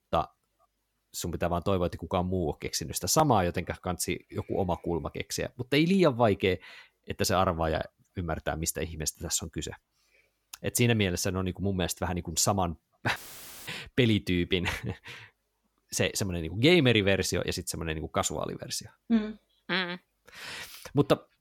sun pitää vaan toivoa, että kukaan muu on keksinyt sitä samaa, joten kansi joku oma kulma keksiä, mutta ei liian vaikea, että se arvaa ja ymmärtää, mistä ihmeestä tässä on kyse. Et siinä mielessä ne on niinku mun mielestä vähän niin saman, pelityypin se, semmoinen niinku gameriversio ja sitten semmoinen niinku kasuaaliversio. Mm. Mutta